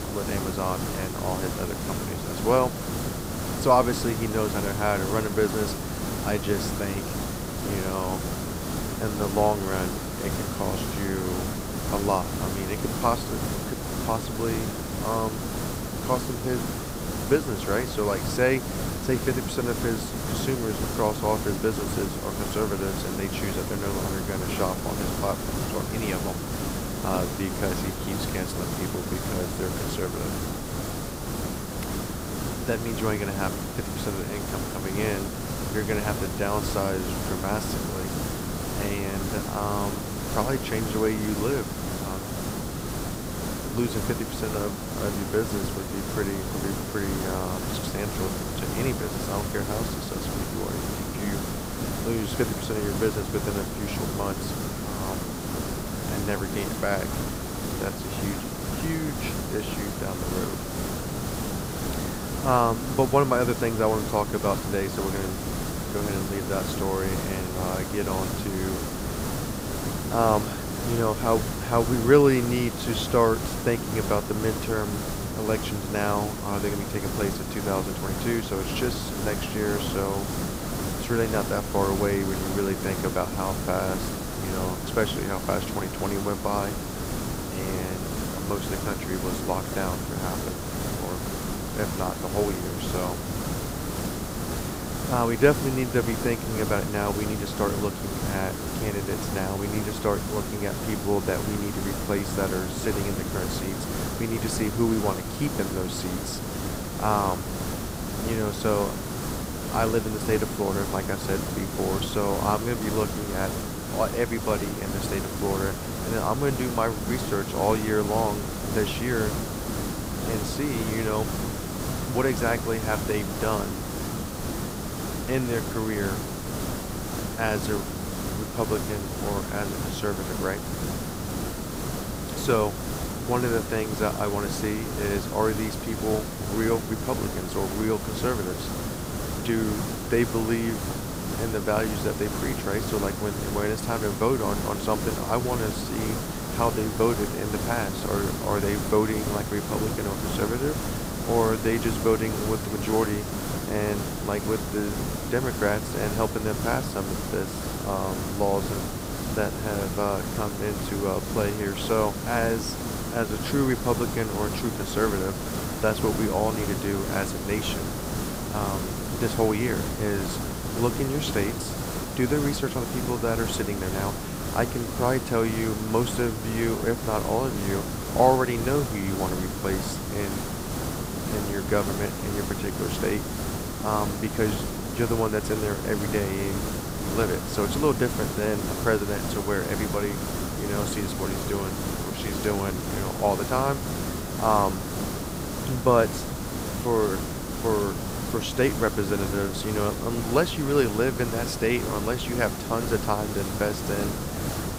with Amazon and all his other companies as well. So, obviously, he knows how to, how to run a business. I just think, you know, in the long run, it could cost you a lot. I mean, it could, possi- could possibly um, cost him his business business right so like say say 50% of his consumers across all of his businesses are conservatives and they choose that they're no longer going to shop on his platforms on any of them uh, because he keeps canceling people because they're conservative that means you're going to have 50% of the income coming in you're going to have to downsize dramatically and um, probably change the way you live um Losing fifty percent of your business would be pretty would be pretty uh, substantial to any business. I don't care how successful you are. If you lose fifty percent of your business within a few short months um, and never gain it back, that's a huge huge issue down the road. Um, but one of my other things I want to talk about today. So we're gonna go ahead and leave that story and uh, get on to. Um, you know how how we really need to start thinking about the midterm elections now. Are uh, they gonna be taking place in 2022? So it's just next year. So it's really not that far away when you really think about how fast, you know, especially how fast 2020 went by, and uh, most of the country was locked down for half it or if not the whole year. So. Uh, we definitely need to be thinking about it now. We need to start looking at candidates now. We need to start looking at people that we need to replace that are sitting in the current seats. We need to see who we want to keep in those seats. Um, You know, so I live in the state of Florida, like I said before. So I'm going to be looking at everybody in the state of Florida. And then I'm going to do my research all year long this year and see, you know, what exactly have they done. In their career, as a Republican or as a conservative, right. So, one of the things that I want to see is: Are these people real Republicans or real conservatives? Do they believe in the values that they preach, right? So, like when when it's time to vote on, on something, I want to see how they voted in the past. or are, are they voting like a Republican or conservative, or are they just voting with the majority and like with the Democrats and helping them pass some of this um, laws and that have uh, come into uh, play here. So, as as a true Republican or a true conservative, that's what we all need to do as a nation. Um, this whole year is look in your states, do the research on the people that are sitting there now. I can probably tell you, most of you, if not all of you, already know who you want to replace in in your government in your particular state. Um, because you're the one that's in there every day and you live it. So it's a little different than a president to where everybody you know sees what he's doing or she's doing you know all the time. Um, but for for for state representatives, you know unless you really live in that state or unless you have tons of time to invest in